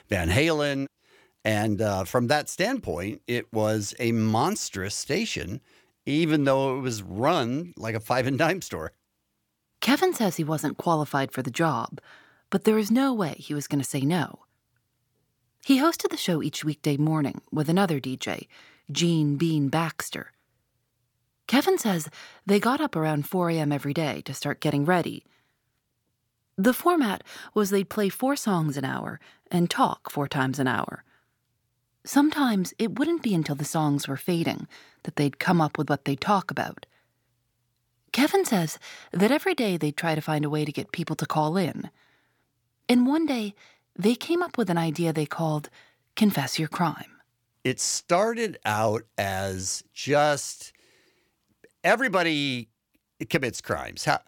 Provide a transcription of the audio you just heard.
Van Halen. And uh, from that standpoint, it was a monstrous station, even though it was run like a five and dime store. Kevin says he wasn't qualified for the job, but there is no way he was going to say no. He hosted the show each weekday morning with another DJ, Gene Bean Baxter. Kevin says they got up around 4 a.m. every day to start getting ready. The format was they'd play four songs an hour and talk four times an hour. Sometimes it wouldn't be until the songs were fading that they'd come up with what they'd talk about. Kevin says that every day they'd try to find a way to get people to call in. And one day, they came up with an idea they called "Confess Your Crime." It started out as just everybody commits crimes, ho-